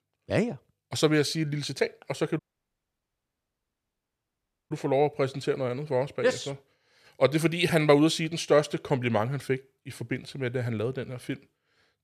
ja ja og så vil jeg sige et lille citat, og så kan du få lov at præsentere noget andet for os bag yes. altså. Og det er fordi, han var ude at sige at den største kompliment, han fik i forbindelse med, at han lavede den her film.